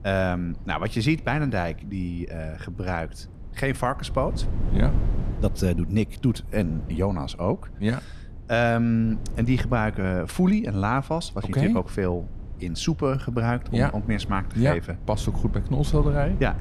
Um, nou, wat je ziet, een Dijk uh, gebruikt geen varkenspoot. Ja. Dat uh, doet Nick, doet, en Jonas ook. Ja. Um, en die gebruiken foeli en lavas, wat je okay. natuurlijk ook veel in soepen gebruikt om, ja. om meer smaak te ja. geven past ook goed bij knolselderij. Ja,